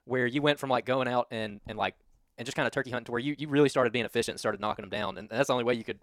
where you went from like going out and and like and just kind of turkey hunting to where you you really started being efficient and started knocking them down, and that's the only way you could